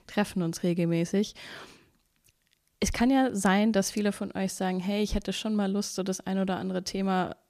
treffen uns regelmäßig. Es kann ja sein, dass viele von euch sagen, hey, ich hätte schon mal Lust, so das ein oder andere Thema